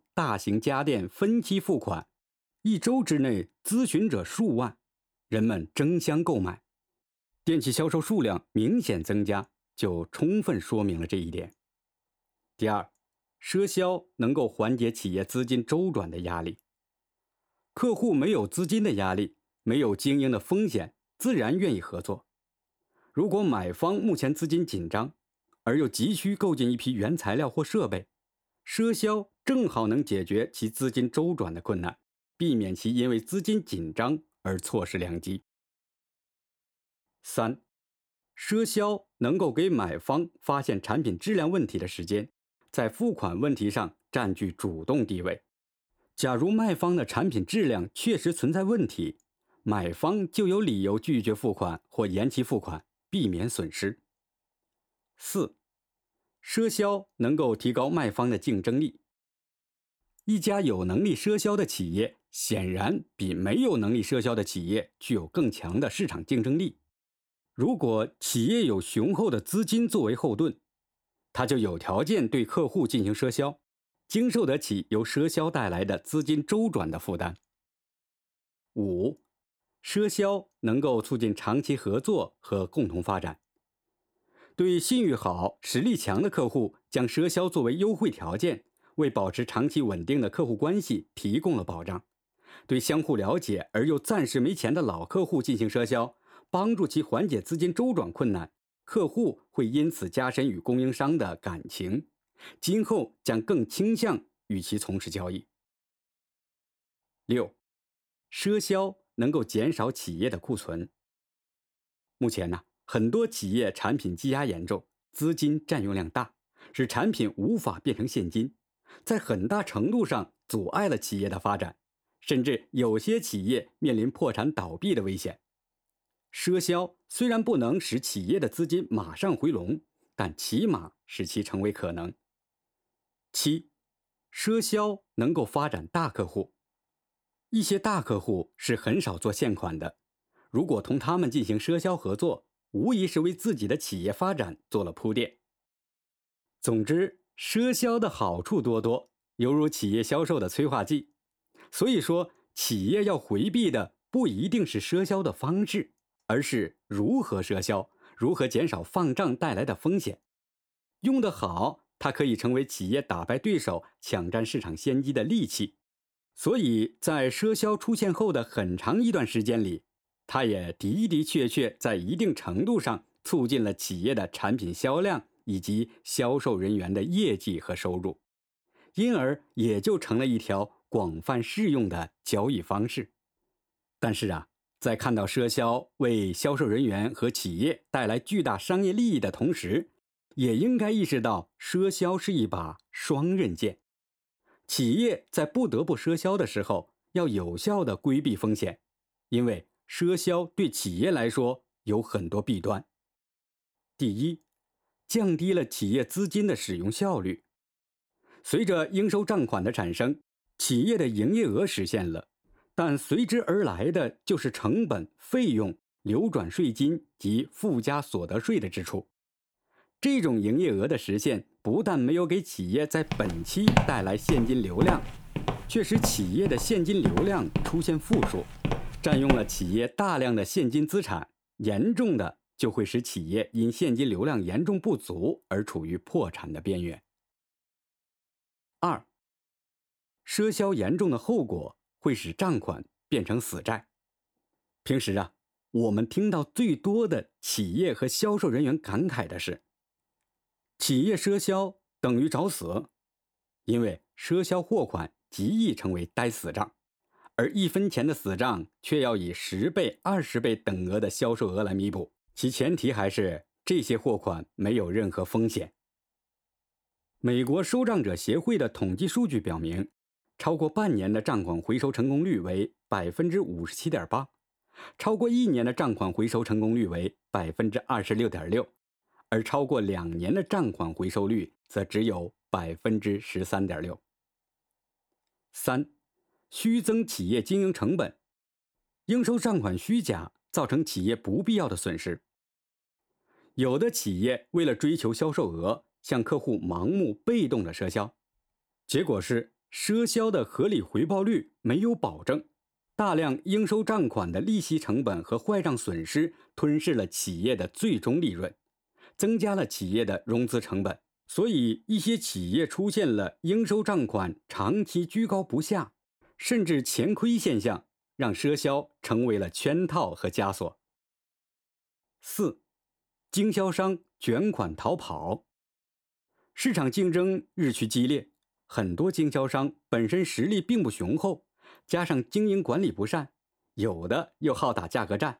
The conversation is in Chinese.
大型家电分期付款，一周之内咨询者数万，人们争相购买，电器销售数量明显增加，就充分说明了这一点。第二，赊销能够缓解企业资金周转的压力，客户没有资金的压力，没有经营的风险，自然愿意合作。如果买方目前资金紧张，而又急需购进一批原材料或设备，赊销正好能解决其资金周转的困难，避免其因为资金紧张而错失良机。三，赊销能够给买方发现产品质量问题的时间，在付款问题上占据主动地位。假如卖方的产品质量确实存在问题，买方就有理由拒绝付款或延期付款，避免损失。四。赊销能够提高卖方的竞争力。一家有能力赊销的企业，显然比没有能力赊销的企业具有更强的市场竞争力。如果企业有雄厚的资金作为后盾，它就有条件对客户进行赊销，经受得起由赊销带来的资金周转的负担。五，赊销能够促进长期合作和共同发展。对信誉好、实力强的客户，将赊销作为优惠条件，为保持长期稳定的客户关系提供了保障。对相互了解而又暂时没钱的老客户进行赊销，帮助其缓解资金周转困难，客户会因此加深与供应商的感情，今后将更倾向与其从事交易。六，赊销能够减少企业的库存。目前呢、啊？很多企业产品积压严重，资金占用量大，使产品无法变成现金，在很大程度上阻碍了企业的发展，甚至有些企业面临破产倒闭的危险。赊销虽然不能使企业的资金马上回笼，但起码使其成为可能。七，赊销能够发展大客户，一些大客户是很少做现款的，如果同他们进行赊销合作。无疑是为自己的企业发展做了铺垫。总之，赊销的好处多多，犹如企业销售的催化剂。所以说，企业要回避的不一定是赊销的方式，而是如何赊销，如何减少放账带来的风险。用得好，它可以成为企业打败对手、抢占市场先机的利器。所以在赊销出现后的很长一段时间里。它也的的确确在一定程度上促进了企业的产品销量以及销售人员的业绩和收入，因而也就成了一条广泛适用的交易方式。但是啊，在看到赊销为销售人员和企业带来巨大商业利益的同时，也应该意识到赊销是一把双刃剑。企业在不得不赊销的时候，要有效地规避风险，因为。赊销对企业来说有很多弊端。第一，降低了企业资金的使用效率。随着应收账款的产生，企业的营业额实现了，但随之而来的就是成本、费用、流转税金及附加所得税的支出。这种营业额的实现，不但没有给企业在本期带来现金流量，却使企业的现金流量出现负数。占用了企业大量的现金资产，严重的就会使企业因现金流量严重不足而处于破产的边缘。二，赊销严重的后果会使账款变成死债。平时啊，我们听到最多的企业和销售人员感慨的是，企业赊销等于找死，因为赊销货款极易成为呆死账。而一分钱的死账，却要以十倍、二十倍等额的销售额来弥补，其前提还是这些货款没有任何风险。美国收账者协会的统计数据表明，超过半年的账款回收成功率为百分之五十七点八，超过一年的账款回收成功率为百分之二十六点六，而超过两年的账款回收率则只有百分之十三点六。三。虚增企业经营成本，应收账款虚假，造成企业不必要的损失。有的企业为了追求销售额，向客户盲目被动的赊销，结果是赊销的合理回报率没有保证，大量应收账款的利息成本和坏账损失吞噬了企业的最终利润，增加了企业的融资成本。所以，一些企业出现了应收账款长期居高不下。甚至钱亏现象让赊销成为了圈套和枷锁。四，经销商卷款逃跑。市场竞争日趋激烈，很多经销商本身实力并不雄厚，加上经营管理不善，有的又好打价格战